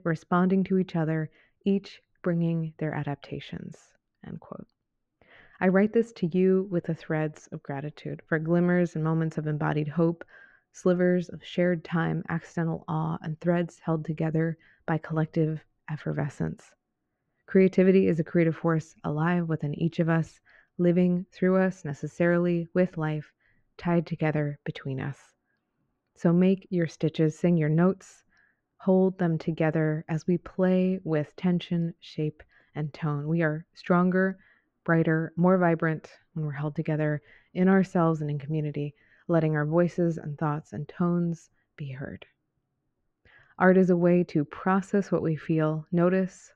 responding to each other, each bringing their adaptations. End quote. I write this to you with the threads of gratitude for glimmers and moments of embodied hope, slivers of shared time, accidental awe, and threads held together by collective effervescence. Creativity is a creative force alive within each of us, living through us necessarily with life, tied together between us. So make your stitches, sing your notes, hold them together as we play with tension, shape, and tone. We are stronger, brighter, more vibrant when we're held together in ourselves and in community, letting our voices and thoughts and tones be heard. Art is a way to process what we feel, notice